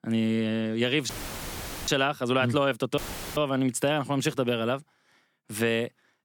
אני יריב שלך אז אולי את לא אוהבת אותו ואני מצטער אנחנו נמשיך לדבר עליו.